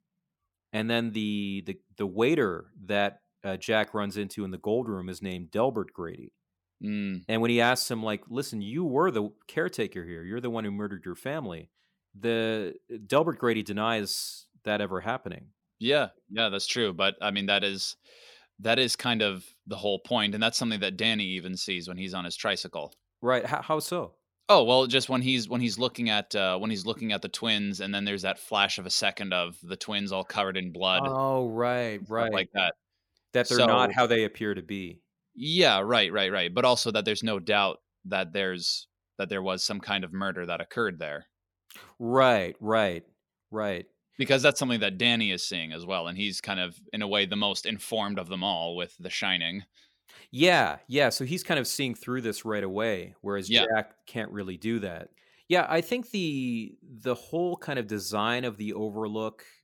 and then the the the waiter that uh, Jack runs into in the gold room is named Delbert Grady. Mm. And when he asks him, like, "Listen, you were the caretaker here. You're the one who murdered your family," the Delbert Grady denies that ever happening. Yeah, yeah, that's true. But I mean, that is that is kind of the whole point, and that's something that Danny even sees when he's on his tricycle. Right. How, how so? Oh well just when he's when he's looking at uh when he's looking at the twins and then there's that flash of a second of the twins all covered in blood. Oh right, right. Like that. That they're so, not how they appear to be. Yeah, right, right, right. But also that there's no doubt that there's that there was some kind of murder that occurred there. Right, right, right. Because that's something that Danny is seeing as well and he's kind of in a way the most informed of them all with the shining yeah yeah so he's kind of seeing through this right away whereas yeah. jack can't really do that yeah i think the the whole kind of design of the overlook